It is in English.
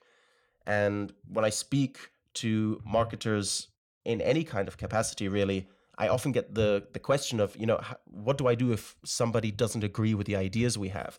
and when i speak to marketers in any kind of capacity really i often get the, the question of you know what do i do if somebody doesn't agree with the ideas we have